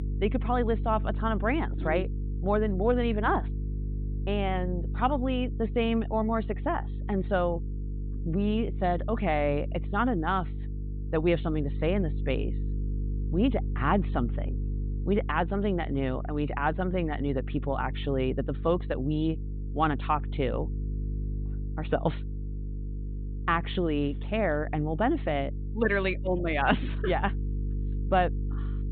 They could probably list off a ton of brands, mm-hmm. right? More than more than even us and probably the same or more success. And so we said, okay, it's not enough that we have something to say in this space. We need to add something. We need to add something that new and we need to add something that new that people actually that the folks that we want to talk to ourselves actually care and will benefit literally only us. Yeah. But